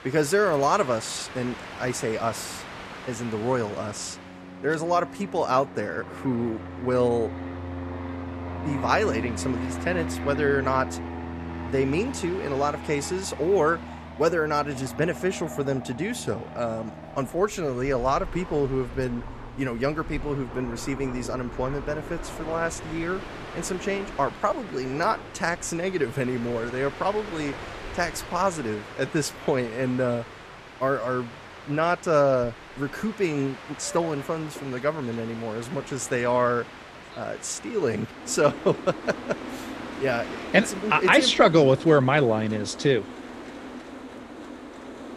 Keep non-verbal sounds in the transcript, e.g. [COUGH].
because there are a lot of us, and I say us as in the royal us. There's a lot of people out there who will be violating some of these tenets, whether or not they mean to. In a lot of cases, or whether or not it is beneficial for them to do so. Um, unfortunately, a lot of people who have been, you know, younger people who have been receiving these unemployment benefits for the last year and some change are probably not tax negative anymore. They are probably Tax positive at this point, and uh, are are not uh, recouping stolen funds from the government anymore as much as they are uh, stealing. So, [LAUGHS] yeah, it's, and it's I imp- struggle with where my line is too.